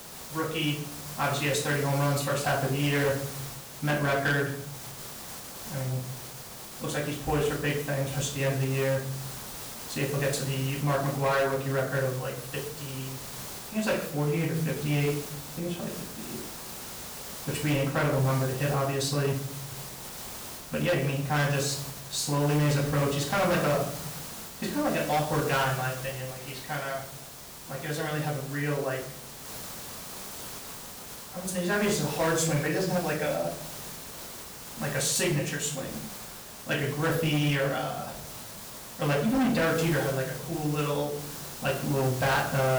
Rookie. Obviously has 30 home runs first half of the year. Met record. I mean, looks like he's poised for big things, especially the end of the year. See if he'll get to the Mark McGuire rookie record of like fifty I think it's like forty eight or fifty eight. I think it's probably fifty-eight. Which would be an incredible number to hit, obviously. But yeah, I mean he kind of just slowly made his approach he's kind of like a he's kind of like an awkward guy in my opinion like he's kind of like he doesn't really have a real like i'm he's obviously a hard swing but he doesn't have like a like a signature swing like a griffey or uh or like even like derek jeter had like a cool little like little bat